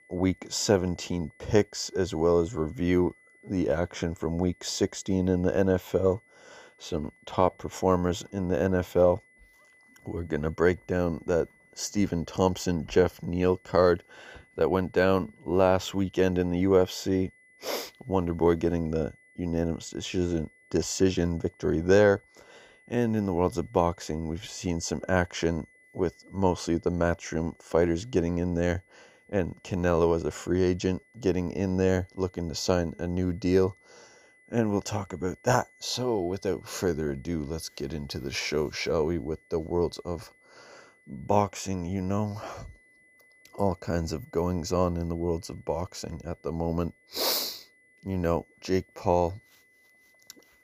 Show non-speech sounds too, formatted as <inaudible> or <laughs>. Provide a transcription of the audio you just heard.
week 17 picks as well as review the action from week 16 in the nfl some top performers in the nfl we're going to break down that steven thompson jeff neal card that went down last weekend in the ufc Wonderboy getting the unanimous decision victory there and in the worlds of boxing, we've seen some action with mostly the matchroom fighters getting in there and Canelo as a free agent getting in there looking to sign a new deal. And we'll talk about that. So, without further ado, let's get into the show, shall we, with the worlds of boxing. You know, all kinds of goings on in the worlds of boxing at the moment. You know, Jake Paul. <laughs>